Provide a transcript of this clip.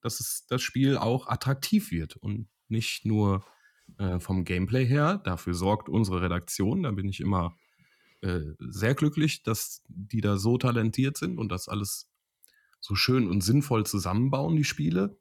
dass es, das Spiel auch attraktiv wird und nicht nur äh, vom Gameplay her? Dafür sorgt unsere Redaktion, da bin ich immer äh, sehr glücklich, dass die da so talentiert sind und dass alles so schön und sinnvoll zusammenbauen, die Spiele.